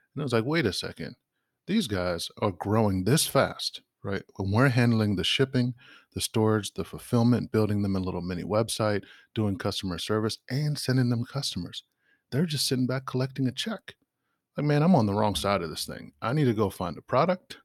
And I was like, wait a second. These guys are growing this fast, right? When we're handling the shipping, the storage, the fulfillment, building them a little mini website, doing customer service, and sending them customers, they're just sitting back collecting a check. Like, man, I'm on the wrong side of this thing. I need to go find a product.